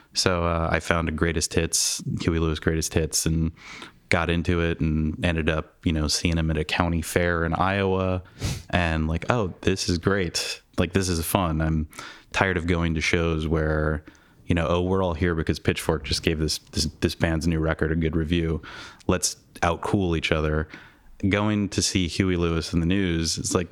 So uh, I found a greatest hits, Huey Lewis greatest hits, and got into it, and ended up, you know, seeing him at a county fair in Iowa, and like, oh, this is great! Like, this is fun. I'm tired of going to shows where, you know, oh, we're all here because Pitchfork just gave this this, this band's new record a good review. Let's outcool each other going to see huey lewis in the news it's